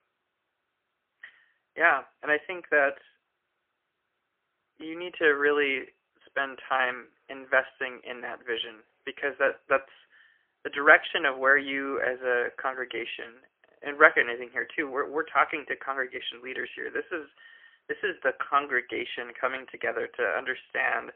Yeah. And I think that you need to really spend time investing in that vision because that that's the direction of where you as a congregation and recognizing here too we're, we're talking to congregation leaders here this is this is the congregation coming together to understand